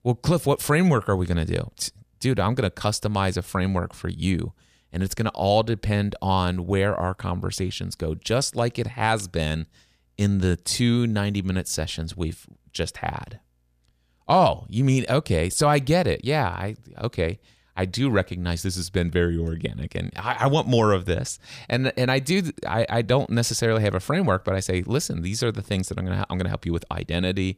well cliff what framework are we going to do dude i'm going to customize a framework for you and it's going to all depend on where our conversations go just like it has been in the two 90-minute sessions we've just had oh you mean okay so i get it yeah i okay i do recognize this has been very organic and i, I want more of this and and i do I, I don't necessarily have a framework but i say listen these are the things that i'm going to ha- i'm going to help you with identity